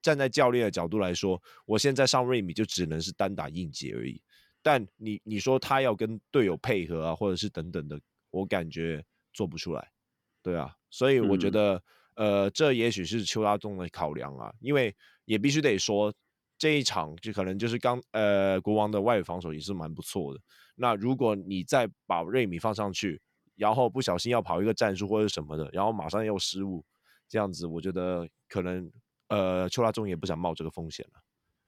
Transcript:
站在教练的角度来说，我现在上瑞米就只能是单打印记而已。但你你说他要跟队友配合啊，或者是等等的。我感觉做不出来，对啊，所以我觉得，嗯、呃，这也许是丘拉中的考量啊，因为也必须得说，这一场就可能就是刚呃国王的外围防守也是蛮不错的。那如果你再把瑞米放上去，然后不小心要跑一个战术或者什么的，然后马上又失误，这样子，我觉得可能呃丘拉中也不想冒这个风险